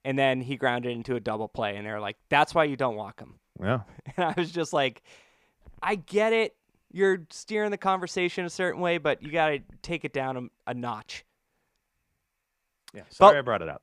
And then he grounded into a double play, and they were like, "That's why you don't walk him." Yeah. And I was just like, I get it. You're steering the conversation a certain way, but you gotta take it down a, a notch. Yeah, sorry but, I brought it up.